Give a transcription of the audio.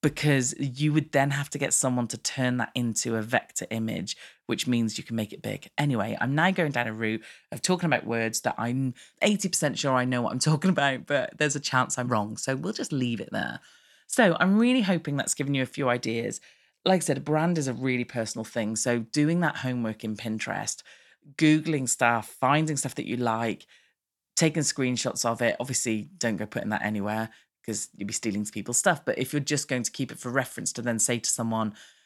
because you would then have to get someone to turn that into a vector image, which means you can make it big. Anyway, I'm now going down a route of talking about words that I'm 80% sure I know what I'm talking about, but there's a chance I'm wrong. So we'll just leave it there. So, I'm really hoping that's given you a few ideas. Like I said, a brand is a really personal thing. So, doing that homework in Pinterest, Googling stuff, finding stuff that you like, taking screenshots of it, obviously, don't go putting that anywhere because you'd be stealing people's stuff. But if you're just going to keep it for reference to then say to someone,